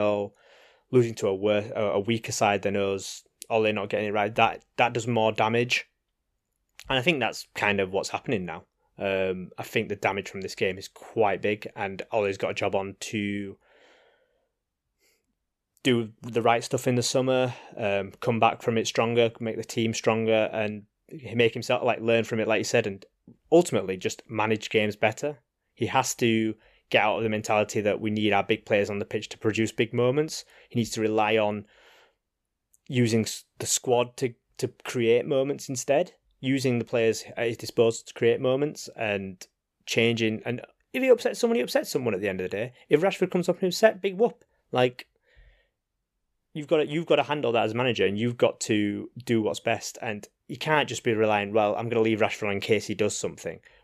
losing to a, worse, a weaker side than us, Ole not getting it right, that, that does more damage. And I think that's kind of what's happening now. Um, I think the damage from this game is quite big, and Ole's got a job on to do the right stuff in the summer, um, come back from it stronger, make the team stronger and make himself, like learn from it like you said and ultimately just manage games better. He has to get out of the mentality that we need our big players on the pitch to produce big moments. He needs to rely on using the squad to to create moments instead. Using the players at his disposal to create moments and changing and if he upsets someone, he upsets someone at the end of the day. If Rashford comes up and upset, big whoop. Like, You've got, to, you've got to handle that as a manager and you've got to do what's best and you can't just be relying, well, I'm going to leave Rashford in case he does something,